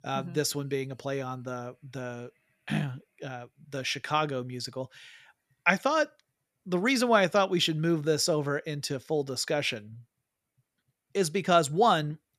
Uh, mm-hmm. this one being a play on the the uh, the Chicago musical. I thought the reason why I thought we should move this over into full discussion is because one,